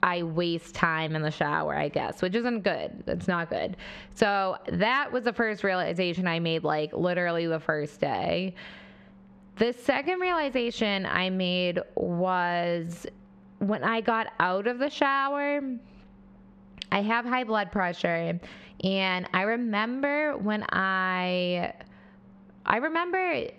i waste time in the shower i guess which isn't good it's not good so that was the first realization i made like literally the first day the second realization I made was when I got out of the shower. I have high blood pressure, and I remember when I, I remember